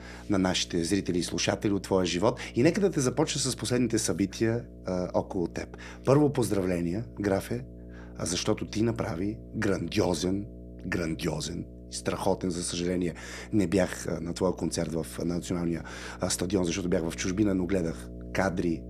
на нашите зрители и слушатели от твоя живот. И нека да те започна с последните събития а, около теб. Първо поздравление, графе, защото ти направи грандиозен, грандиозен страхотен, за съжаление, не бях на твоя концерт в националния стадион, защото бях в чужбина, но гледах кадри,